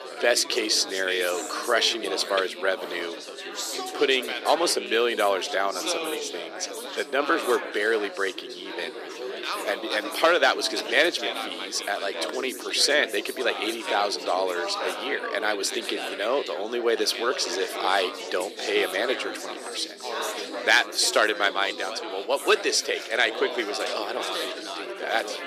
best case scenario crushing it as far as revenue putting almost a million dollars down on some of these things the numbers were barely breaking even and, and part of that was because management fees at like 20%, they could be like $80,000 a year. And I was thinking, you know, the only way this works is if I don't pay a manager 20%. That started my mind down to, well, what would this take? And I quickly was like, oh, I don't want anything to do with that. That's,